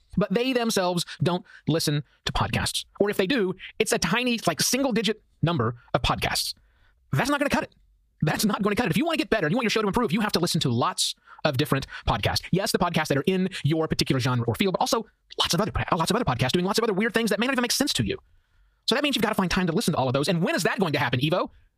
but they themselves don't listen to podcasts. Or if they do, it's a tiny like single-digit number of podcasts. That's not going to cut it. That's not going to cut it. If you want to get better and you want your show to improve, you have to listen to lots of different podcasts. Yes, the podcasts that are in your particular genre or field, but also lots of other, uh, lots of other podcasts doing lots of other weird things that may not even make sense to you. So that means you've got to find time to listen to all of those. And when is that going to happen, Evo?